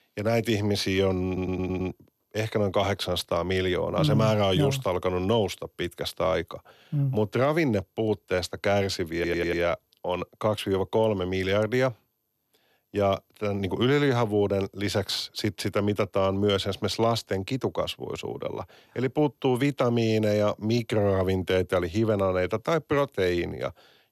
Ja näitä ihmisiä on ehkä noin 800 miljoonaa. Mm. Se määrä on just no. alkanut nousta pitkästä aikaa. Mm. Mutta ravinnepuutteesta kärsiviä on 2-3 miljardia. Ja tämän niin kuin ylilihavuuden lisäksi sit sitä mitataan myös esimerkiksi lasten kitukasvuisuudella. Eli puuttuu vitamiineja, mikroravinteita, eli hivenaneita tai proteiinia,